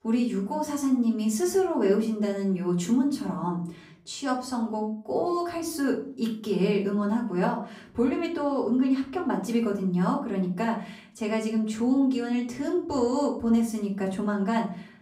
우리 유고 사사님이 스스로 외우신다는 요 주문처럼 취업 성공 꼭할수 있길 응원하고요. 볼륨이 또 은근히 합격 맛집이거든요. 그러니까 제가 지금 좋은 기운을 듬뿍 보냈으니까 조만간